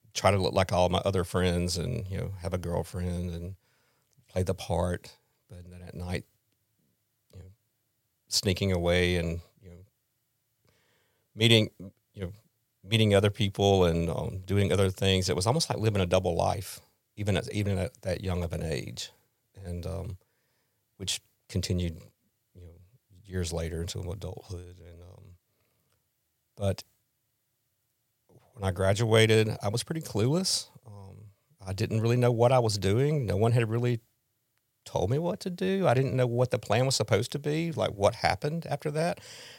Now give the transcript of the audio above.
try to look like all my other friends and you know have a girlfriend and play the part but then at night you know, sneaking away and you know meeting you know meeting other people and um, doing other things it was almost like living a double life even as even at that young of an age and um which continued you know years later into adulthood and um but when I graduated, I was pretty clueless. Um, I didn't really know what I was doing. No one had really told me what to do. I didn't know what the plan was supposed to be. Like what happened after that?